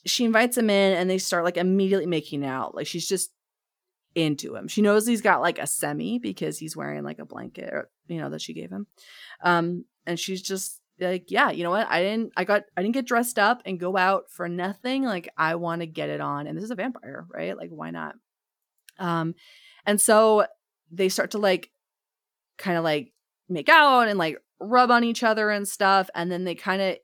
she invites him in and they start like immediately making out like she's just into him she knows he's got like a semi because he's wearing like a blanket or, you know that she gave him um, and she's just like yeah you know what i didn't i got i didn't get dressed up and go out for nothing like i want to get it on and this is a vampire right like why not um, and so they start to like kind of like make out and like rub on each other and stuff and then they kind of